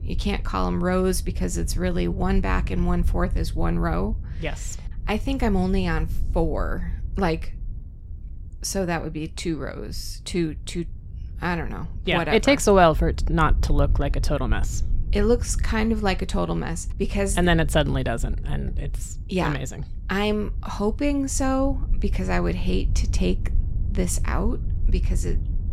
You can't call them rows because it's really one back and one fourth is one row. Yes. I think I'm only on four, like, so that would be two rows, two two. I don't know. Yeah, whatever. it takes a while for it not to look like a total mess. It looks kind of like a total mess because, and then it suddenly doesn't, and it's yeah amazing. I'm hoping so because I would hate to take this out because